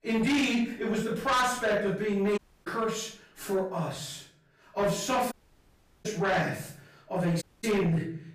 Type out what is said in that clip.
indeed, it was the prospect of being made curse for us, of suffering righteous wrath of a